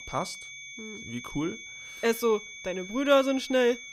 passt. Mhm. Wie cool. Er ist so, deine Brüder sind schnell...